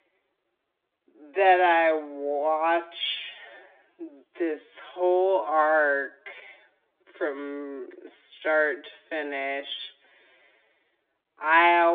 that I watch this whole arc from start to finish i